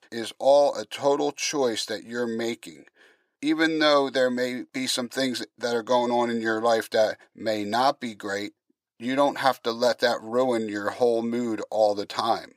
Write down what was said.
is all a total choice that you're making. Even though there may be some things that are going on in your life that may not be great, you don't have to let that ruin your whole mood all the time